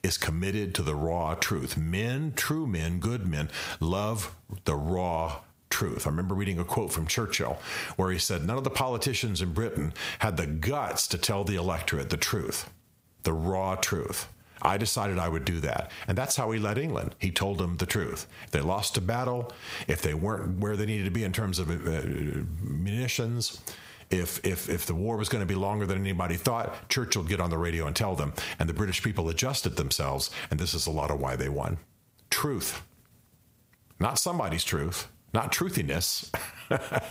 is committed to the raw truth. Men, true men, good men, love the raw truth. I remember reading a quote from Churchill where he said, None of the politicians in Britain had the guts to tell the electorate the truth, the raw truth. I decided I would do that. And that's how he led England. He told them the truth. They lost a battle. If they weren't where they needed to be in terms of munitions, if if if the war was going to be longer than anybody thought, Churchill'd get on the radio and tell them. And the British people adjusted themselves. And this is a lot of why they won. Truth, not somebody's truth, not truthiness,